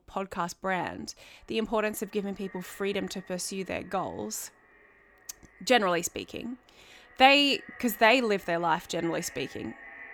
podcast brand, the importance of giving people freedom to pursue their goals, generally speaking. They, because they live their life, generally speaking,